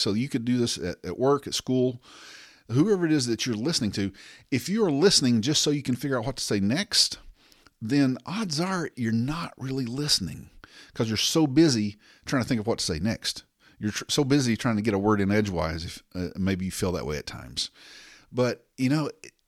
so you could do this at, at work at school whoever it is that you're listening to if you are listening just so you can figure out what to say next then odds are you're not really listening because you're so busy trying to think of what to say next you're tr- so busy trying to get a word in edgewise if uh, maybe you feel that way at times but you know